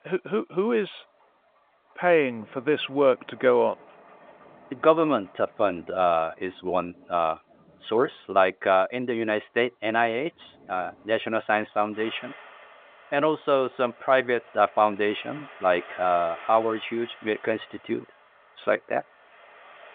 Who, who who is paying for this work to go on? The government fund uh, is one uh, Source like uh, in the United States, NIH, uh, National Science Foundation, and also some private uh, foundation like uh, Howard Hughes Medical Institute. It's like that.